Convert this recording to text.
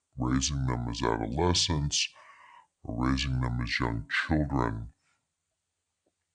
raising them as adolescents or raising them as young children